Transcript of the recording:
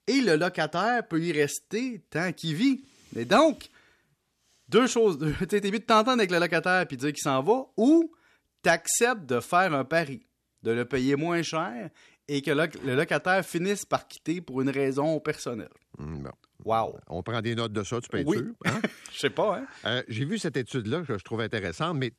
et le locataire peut y rester tant qu'il vit. Mais donc, deux choses. Tu es de t'entendre avec le locataire et de dire qu'il s'en va, ou tu acceptes de faire un pari, de le payer moins cher et que le, le locataire finisse par quitter pour une raison personnelle. Mmh, bon. Wow. On prend des notes de ça, tu peux oui. être Je hein? sais pas. Hein? Euh, j'ai vu cette étude-là que je, je trouve intéressante, mais